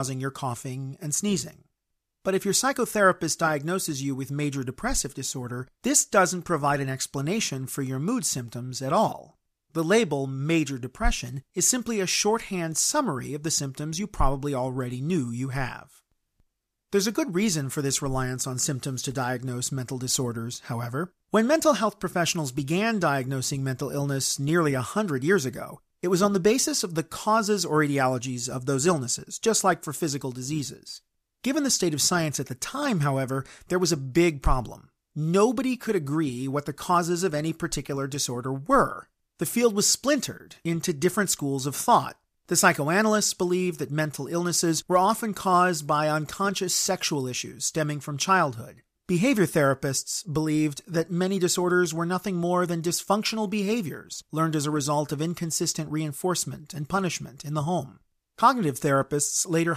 your coughing and sneezing. But if your psychotherapist diagnoses you with major depressive disorder, this doesn't provide an explanation for your mood symptoms at all. The label "Major Depression" is simply a shorthand summary of the symptoms you probably already knew you have. There's a good reason for this reliance on symptoms to diagnose mental disorders. However, when mental health professionals began diagnosing mental illness nearly a hundred years ago, it was on the basis of the causes or ideologies of those illnesses, just like for physical diseases. Given the state of science at the time, however, there was a big problem. Nobody could agree what the causes of any particular disorder were. The field was splintered into different schools of thought. The psychoanalysts believed that mental illnesses were often caused by unconscious sexual issues stemming from childhood. Behavior therapists believed that many disorders were nothing more than dysfunctional behaviors learned as a result of inconsistent reinforcement and punishment in the home. Cognitive therapists later